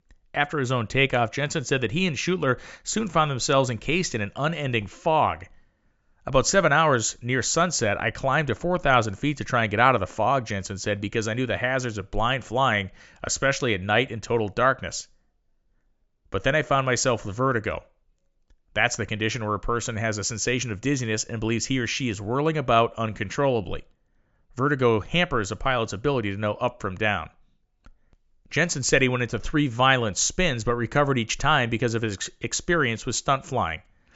After his own takeoff, Jensen said that he and Schutler soon found themselves encased in an unending fog. About seven hours near sunset, I climbed to 4,000 feet to try and get out of the fog, Jensen said, because I knew the hazards of blind flying, especially at night in total darkness. But then I found myself with vertigo. That's the condition where a person has a sensation of dizziness and believes he or she is whirling about uncontrollably. Vertigo hampers a pilot's ability to know up from down. Jensen said he went into three violent spins, but recovered each time because of his ex- experience with stunt flying.